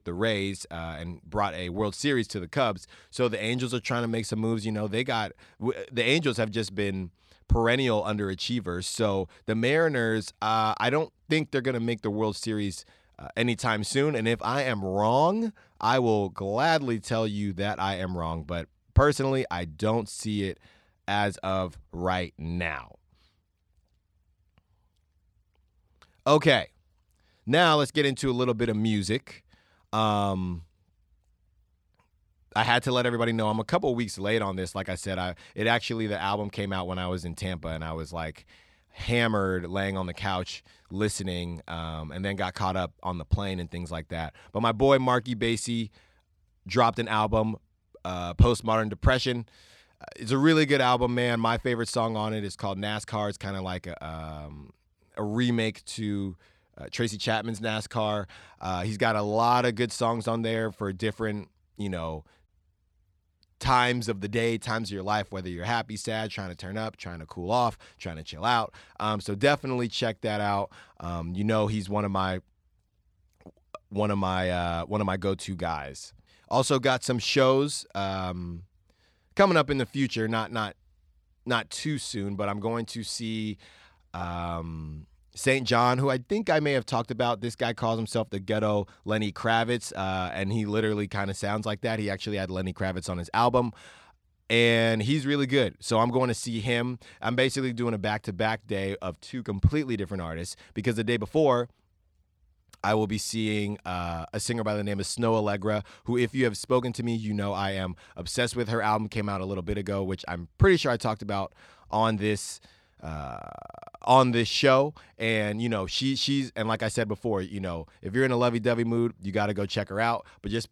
the Rays, uh, and brought a World Series to the Cubs. So the Angels are trying to make some moves. You know, they got w- the Angels have just been perennial underachievers. So the Mariners, uh, I don't think they're going to make the World Series uh, anytime soon. And if I am wrong, I will gladly tell you that I am wrong. But personally, I don't see it as of right now. okay now let's get into a little bit of music um, i had to let everybody know i'm a couple of weeks late on this like i said i it actually the album came out when i was in tampa and i was like hammered laying on the couch listening um, and then got caught up on the plane and things like that but my boy marky e. Basie dropped an album uh, postmodern depression it's a really good album man my favorite song on it is called nascar it's kind of like a um, a remake to uh, tracy chapman's nascar uh, he's got a lot of good songs on there for different you know times of the day times of your life whether you're happy sad trying to turn up trying to cool off trying to chill out um, so definitely check that out um, you know he's one of my one of my uh, one of my go-to guys also got some shows um, coming up in the future not not not too soon but i'm going to see um St. John who I think I may have talked about this guy calls himself The ghetto Lenny Kravitz uh and he literally kind of sounds like that he actually had Lenny Kravitz on his album and he's really good so I'm going to see him I'm basically doing a back-to-back day of two completely different artists because the day before I will be seeing uh a singer by the name of Snow Allegra who if you have spoken to me you know I am obsessed with her album came out a little bit ago which I'm pretty sure I talked about on this uh on this show. And, you know, she she's and like I said before, you know, if you're in a lovey dovey mood, you gotta go check her out. But just